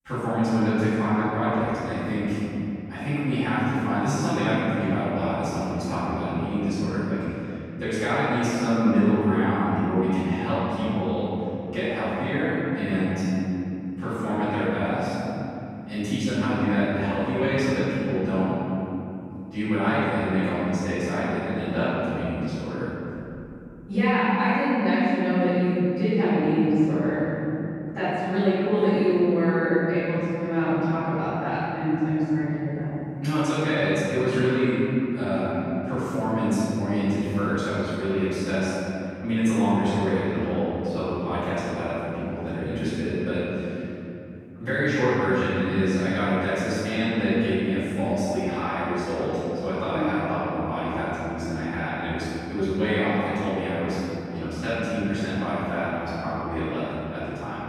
performance window to climb their project. And I think, I think we have to find this is something I've been thinking about a lot as someone who's talked about an eating disorder. Like, there's got to be some middle ground where we can help people get healthier and perform at their best and teach them how to do that in a healthy way so that people don't do what I did and make all the mistakes I did and end up with an eating disorder. Yeah, I didn't actually know that you did have an eating disorder. That's really cool that you were able to come out and talk about that and I'm sorry to hear that. No, it's okay. It's it was really um, performance oriented first i was really obsessed i mean it's a longer story i did a whole solo podcast about it for people that are interested but very short version is i got a dexa scan that gave me a falsely high result so i thought mm-hmm. i had a lot more body fat to lose than i had and it was it was way off it told me i was you know 17% body fat and i was probably 11 at the time